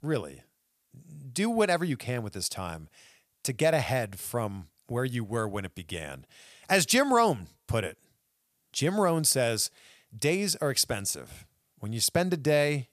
Really. Do whatever you can with this time to get ahead from where you were when it began. As Jim Rohn put it, Jim Rohn says, Days are expensive. When you spend a day,